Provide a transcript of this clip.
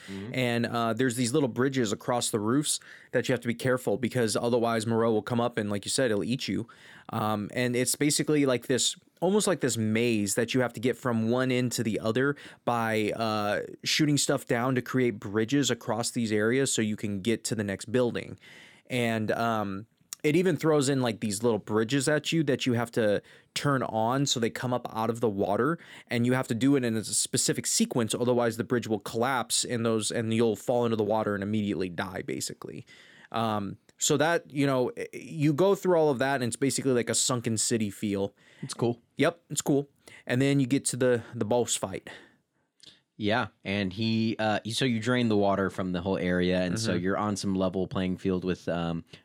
And uh, there's these little bridges across the roofs that you have to be careful because otherwise Moreau will come up and, like you said, it'll eat you. Um, and it's basically like this almost like this maze that you have to get from one end to the other by uh, shooting stuff down to create bridges across these areas so you can get to the next building. And. Um, it even throws in like these little bridges at you that you have to turn on so they come up out of the water and you have to do it in a specific sequence otherwise the bridge will collapse and those and you'll fall into the water and immediately die basically um, so that you know you go through all of that and it's basically like a sunken city feel it's cool yep it's cool and then you get to the the boss fight yeah, and he, uh, he so you drain the water from the whole area, and mm-hmm. so you're on some level playing field with um,